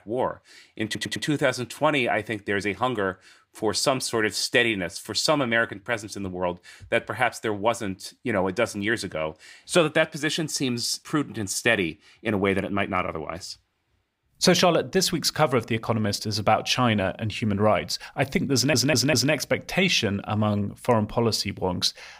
war in 2020 i think there's a hunger for some sort of steadiness for some american presence in the world that perhaps there wasn't you know a dozen years ago so that that position seems prudent and steady in a way that it might not otherwise so charlotte this week's cover of the economist is about china and human rights i think there's an expectation among foreign policy wonks